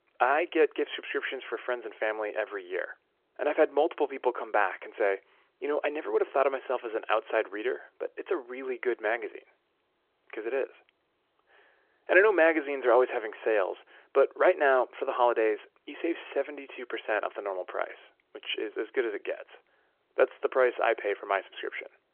I get gift subscriptions for friends and family every year, and I've had multiple people come back and say you know, i never would have thought of myself as an outside reader, but it's a really good magazine. because it is. and i know magazines are always having sales, but right now, for the holidays, you save 72% off the normal price, which is as good as it gets. that's the price i pay for my subscription.